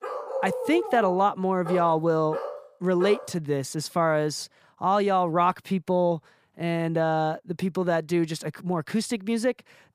I think that a lot more of y'all will. Relate to this as far as all y'all rock people and uh, the people that do just more acoustic music.